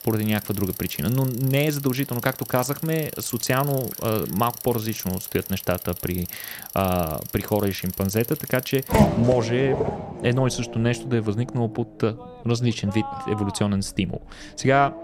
Поради някаква друга причина. Но не е задължително. Както казахме, социално а, малко по-различно стоят нещата при, а, при хора и шимпанзета, така че може едно и също нещо да е възникнало под различен вид еволюционен стимул. Сега.